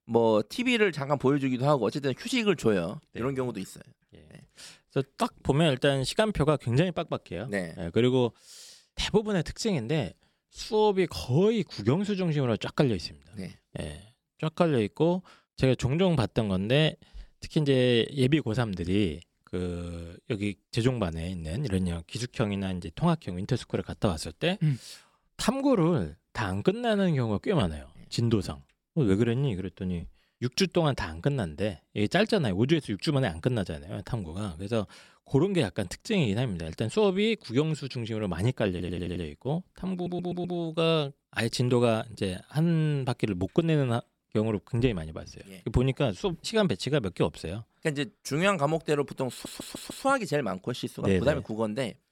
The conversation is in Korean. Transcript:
뭐, TV를 잠깐 보여주기도 하고 어쨌든 휴식을 줘요. 네. 이런 경우도 있어요. 네. 그래서 딱 보면 일단 시간표가 굉장히 빡빡해요. 네. 네, 그리고 대부분의 특징인데 수업이 거의 국영수 중심으로 쫙깔려 있습니다. 네. 네, 쫙깔려 있고 제가 종종 봤던 건데 특히 이제 예비 고삼들이 그 여기 재종반에 있는 이런 기숙형이나 이제 통학형 인터스쿨을 갔다 왔을 때 음. 탐구를 다안 끝나는 경우가 꽤 많아요. 네. 진도상 어, 왜 그랬니? 그랬더니 육주 동안 다안 끝난데 이게 짧잖아요. 오 주에서 육주 만에 안 끝나잖아요. 탐구가 그래서 그런 게 약간 특징이긴 합니다. 일단 수업이 국영수 중심으로 많이 깔려 있고 탐구가 아예 진도가 이제 한 바퀴를 못 끝내는 경우로 굉장히 많이 봤어요. 예. 보니까 수업 시간 배치가 몇개 없어요. 그러니까 이제 중요한 과목대로 보통 수학이 제일 많고 실수가 그다음에 국어인데